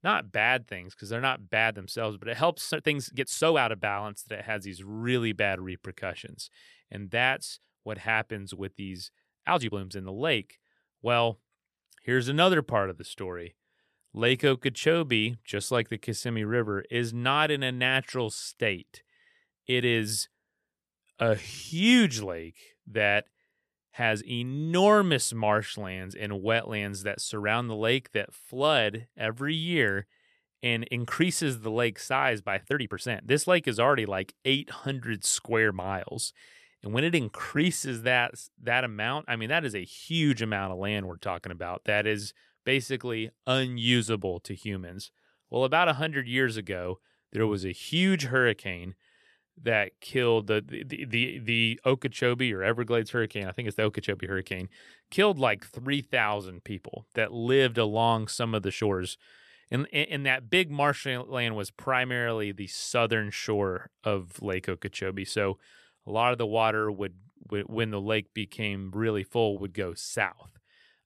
not bad things cuz they're not bad themselves, but it helps things get so out of balance that it has these really bad repercussions. And that's what happens with these algae blooms in the lake? Well, here's another part of the story Lake Okeechobee, just like the Kissimmee River, is not in a natural state. It is a huge lake that has enormous marshlands and wetlands that surround the lake that flood every year and increases the lake size by 30%. This lake is already like 800 square miles. And when it increases that that amount, I mean, that is a huge amount of land we're talking about that is basically unusable to humans. Well, about a hundred years ago, there was a huge hurricane that killed the, the the the Okeechobee or Everglades hurricane, I think it's the Okeechobee hurricane, killed like three thousand people that lived along some of the shores. And and that big marshland was primarily the southern shore of Lake Okeechobee. So a lot of the water would, when the lake became really full, would go south.